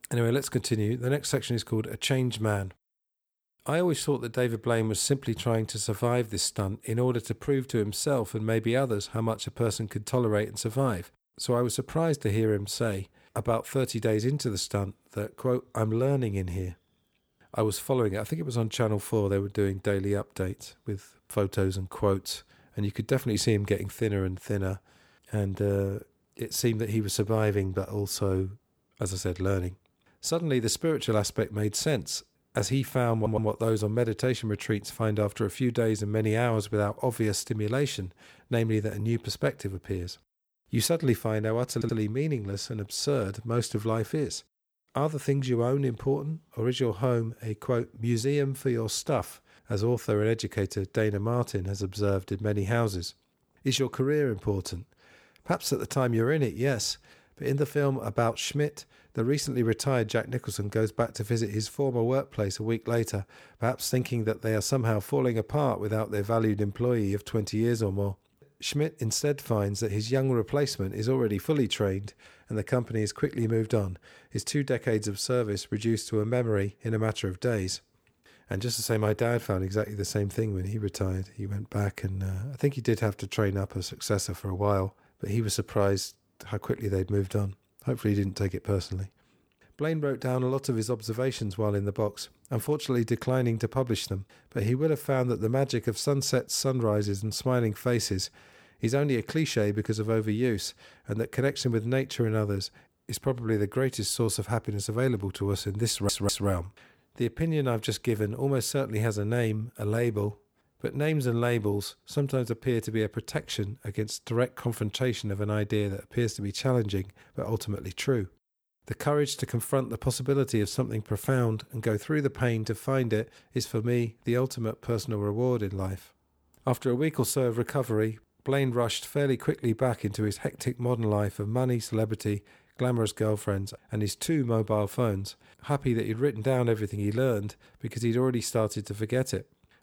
Anyway, let's continue. The next section is called A Changed Man. I always thought that David Blaine was simply trying to survive this stunt in order to prove to himself and maybe others how much a person could tolerate and survive. So I was surprised to hear him say, about thirty days into the stunt, that quote, I'm learning in here. I was following it, I think it was on Channel 4, they were doing daily updates with photos and quotes, and you could definitely see him getting thinner and thinner. And uh, it seemed that he was surviving, but also, as I said, learning. Suddenly, the spiritual aspect made sense, as he found what those on meditation retreats find after a few days and many hours without obvious stimulation, namely that a new perspective appears. You suddenly find how utterly meaningless and absurd most of life is. Are the things you own important, or is your home a quote, museum for your stuff, as author and educator Dana Martin has observed in many houses? Is your career important? Perhaps at the time you're in it, yes. But in the film about Schmidt, the recently retired Jack Nicholson goes back to visit his former workplace a week later, perhaps thinking that they are somehow falling apart without their valued employee of 20 years or more. Schmidt instead finds that his young replacement is already fully trained and the company has quickly moved on, his two decades of service reduced to a memory in a matter of days. And just to say, my dad found exactly the same thing when he retired. He went back and uh, I think he did have to train up a successor for a while. But he was surprised how quickly they'd moved on. Hopefully, he didn't take it personally. Blaine wrote down a lot of his observations while in the box, unfortunately declining to publish them. But he would have found that the magic of sunsets, sunrises, and smiling faces is only a cliche because of overuse, and that connection with nature and others is probably the greatest source of happiness available to us in this realm. The opinion I've just given almost certainly has a name, a label. But names and labels sometimes appear to be a protection against direct confrontation of an idea that appears to be challenging but ultimately true. The courage to confront the possibility of something profound and go through the pain to find it is for me the ultimate personal reward in life. After a week or so of recovery, Blaine rushed fairly quickly back into his hectic modern life of money, celebrity, glamorous girlfriends, and his two mobile phones, happy that he'd written down everything he learned because he'd already started to forget it.